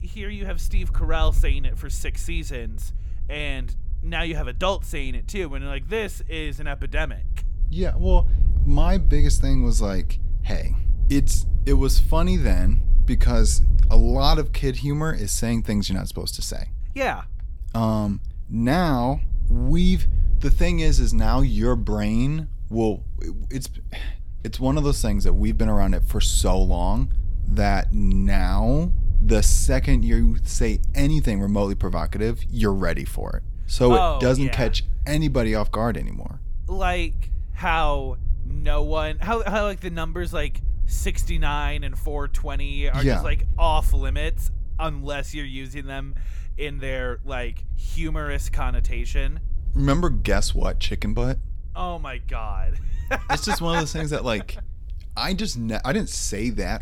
here you have Steve Carell saying it for six seasons. And now you have adults saying it too. And like, this is an epidemic. Yeah. Well, my biggest thing was like, Hey. It's it was funny then because a lot of kid humor is saying things you're not supposed to say. Yeah. Um now we've the thing is is now your brain will it, it's it's one of those things that we've been around it for so long that now the second you say anything remotely provocative, you're ready for it. So oh, it doesn't yeah. catch anybody off guard anymore. Like how no one, how, how, like the numbers like sixty nine and four twenty are yeah. just like off limits unless you're using them in their like humorous connotation. Remember, guess what, chicken butt? Oh my god! It's just one of those things that like I just ne- I didn't say